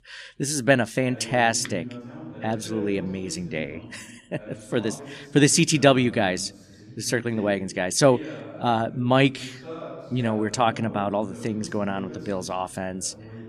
this has been a fantastic, absolutely amazing day. for this for the CTW guys, the circling the wagons guys. So uh, Mike, you know, we we're talking about all the things going on with the Bills offense,